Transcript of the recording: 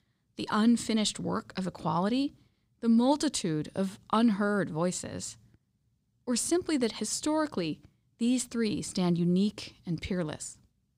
the unfinished work of equality, the multitude of unheard voices, or simply that historically these three stand unique and peerless.